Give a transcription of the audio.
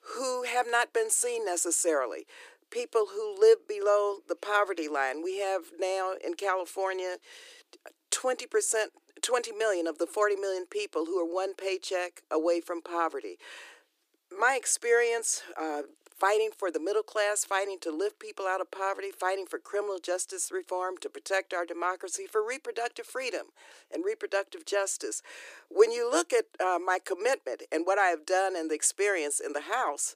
who have not been seen necessarily people who live below the poverty line we have now in california 20% 20 million of the 40 million people who are one paycheck away from poverty my experience uh, fighting for the middle class, fighting to lift people out of poverty, fighting for criminal justice reform to protect our democracy, for reproductive freedom and reproductive justice. When you look at uh, my commitment and what I have done and the experience in the House,